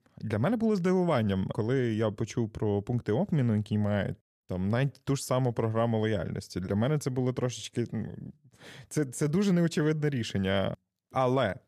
для мене було здивуванням, коли я почув про пункти обміну, які мають там навіть ту ж саму програму лояльності. Для мене це було трошечки, ну, це, це дуже неочевидне рішення. Але